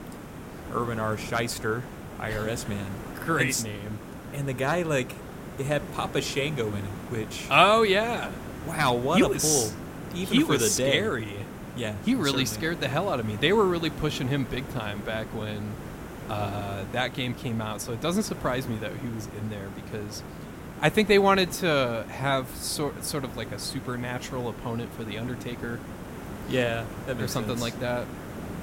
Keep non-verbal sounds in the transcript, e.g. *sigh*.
Urban R. Shyster, IRS man. *laughs* Great and, name. And the guy like it had Papa Shango in it, which Oh yeah. Wow, what he a was, pull. Even he for was the scary. Yeah, He really certainly. scared the hell out of me. They were really pushing him big time back when uh, that game came out. So it doesn't surprise me that he was in there because I think they wanted to have sort sort of like a supernatural opponent for the Undertaker. Yeah. That makes or something sense. like that.